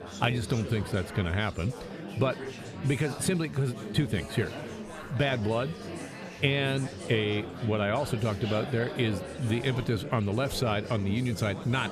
i just don't think that's going to happen but because simply because two things here bad blood and a what i also talked about there is the impetus on the left side on the union side